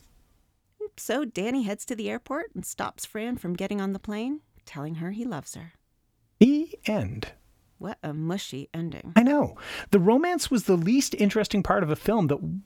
So Danny heads to the airport and stops Fran from getting on the plane, telling her he loves her. The end. What a mushy ending. I know. The romance was the least interesting part of a film that